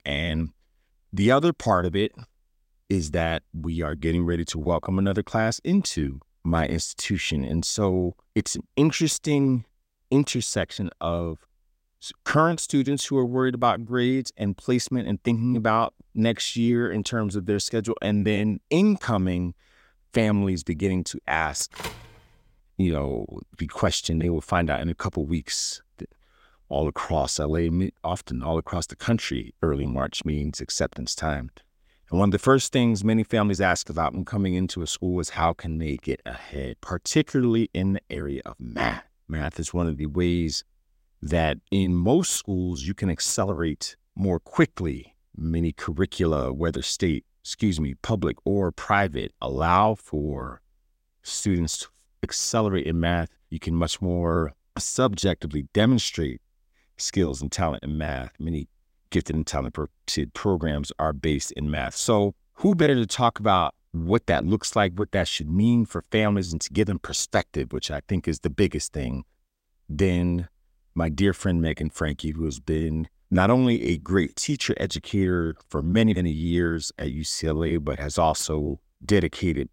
And the other part of it, is that we are getting ready to welcome another class into my institution, and so it's an interesting intersection of current students who are worried about grades and placement and thinking about next year in terms of their schedule, and then incoming families beginning to ask, you know, the question. They will find out in a couple of weeks that all across LA, often all across the country. Early March means acceptance time one of the first things many families ask about when coming into a school is how can they get ahead particularly in the area of math math is one of the ways that in most schools you can accelerate more quickly many curricula whether state excuse me public or private allow for students to accelerate in math you can much more subjectively demonstrate skills and talent in math many Gifted and talented programs are based in math. So, who better to talk about what that looks like, what that should mean for families, and to give them perspective, which I think is the biggest thing, than my dear friend Megan Frankie, who has been not only a great teacher educator for many, many years at UCLA, but has also dedicated